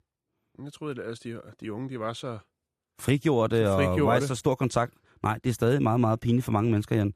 Jeg tror det altså, de, de, unge, de var så... Frigjorte, og var så stor kontakt. Nej, det er stadig meget, meget pinligt for mange mennesker, Jan.